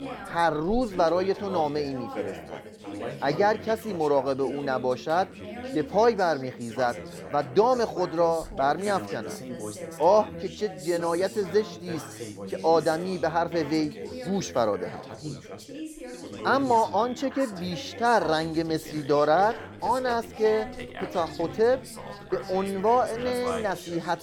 هر روز برای تو نامه ای می فرستد. اگر کسی مراقب او نباشد به پای برمیخیزد و دام خود را برمیافکند آه که چه جنایت زشتی است که آدمی به حرف وی گوش فرا دهد اما آنچه که بیشتر رنگ مصری دارد آن است که پتاهوتب به عنوان نصیحت